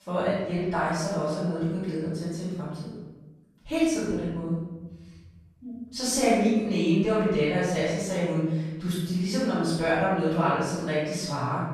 for at hjælpe dig, så der også er noget, du kan glæde dig til, til en fremtid. Hele tiden på den måde. Så sagde jeg min den ene, det var min datter, jeg sagde. så sagde hun, du, det er ligesom når man spørger dig om noget, du aldrig sådan rigtig svarer,